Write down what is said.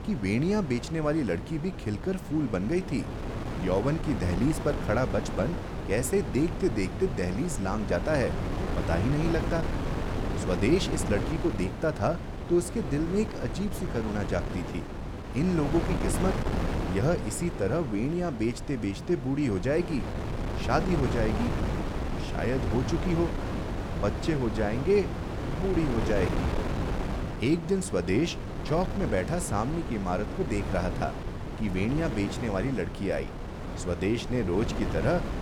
कि वेणिया बेचने वाली लड़की भी खिलकर फूल बन गई थी यौवन की दहलीज पर खड़ा बचपन कैसे देखते देखते दहलीज लांग जाता है पता ही नहीं लगता स्वदेश इस लड़की को देखता था तो उसके दिल में एक अजीब सी करुणा जागती थी इन लोगों की किस्मत यह इसी तरह वेणिया बेचते बेचते बूढ़ी हो जाएगी शादी हो जाएगी शायद हो चुकी हो बच्चे हो जाएंगे बूढ़ी हो जाएगी एक दिन स्वदेश चौक में बैठा सामने की इमारत को देख रहा था कि वेणिया बेचने वाली लड़की आई स्वदेश ने रोज की तरह